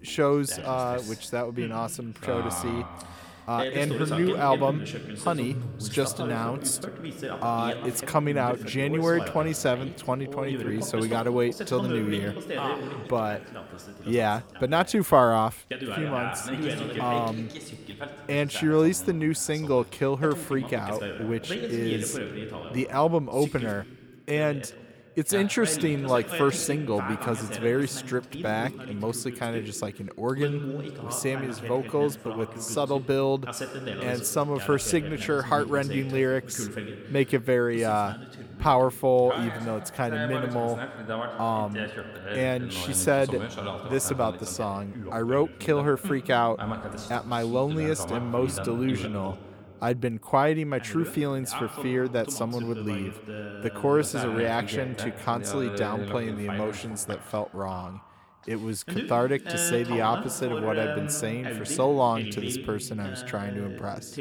shows uh, which that would be an awesome show to see uh, and her new album honey was just announced uh, it's coming out january 27th 2023 so we got to wait till the new year oh. but yeah but not too far off Few months, um, and she released the new single Kill Her Freak Out, which is the album opener. And it's interesting, like, first single because it's very stripped back and mostly kind of just like an organ with Sammy's vocals, but with the subtle build. And some of her signature heart rending lyrics make it very, uh, powerful, even though it's kind of minimal. Um, and she said this about the song i wrote kill her freak out at my loneliest and most delusional i'd been quieting my true feelings for fear that someone would leave the chorus is a reaction to constantly downplaying the emotions that felt wrong it was cathartic to say the opposite of what i'd been saying for so long to this person i was trying to impress